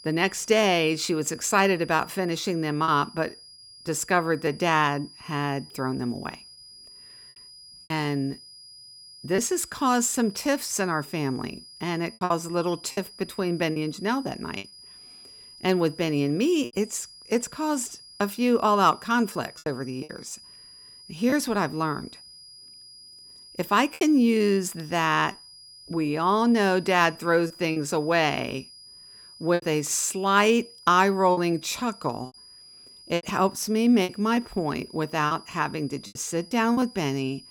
The next day she was excited about finishing them up, but discovered that dad had thrown them away. And this has caused some tiffs in our family, and it caused a little tiff between Benny and Janelle that night. And with Benny and me, it's, it's caused a few all out conflicts over the years. Here's what I've learned if I can use that, we all know dad throws things away with a slight eye rolling chuckle, it helps me make my point without having to just sit down with Benny.